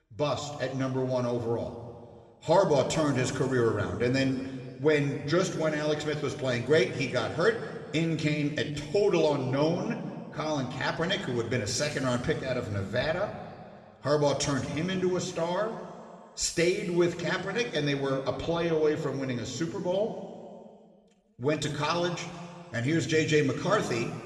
bust at number one overall. Harbaugh turned his career around. And then when just when Alex Smith was playing great, he got hurt. In came a total unknown Colin Kaepernick, who had been a second-round pick out of Nevada. Harbaugh turned him into a star. Stayed with Kaepernick and they were a play away from winning a Super Bowl. Went to college, and here's J.J. McCarthy,